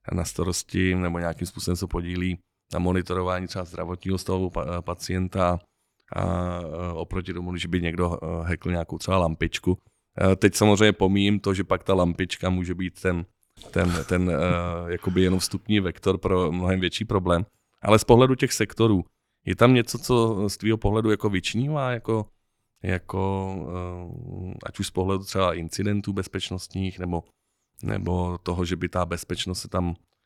na starosti nebo nějakým způsobem se podílí na monitorování třeba zdravotního stavu pacienta oproti tomu, když by někdo hackl nějakou třeba lampičku. Teď samozřejmě pomím to, že pak ta lampička může být ten, ten, ten jenom vstupní vektor pro mnohem větší problém, ale z pohledu těch sektorů, je tam něco, co z tvého pohledu jako vyčnívá, jako, jako, ať už z pohledu třeba incidentů bezpečnostních nebo nebo toho, že by ta bezpečnost se tam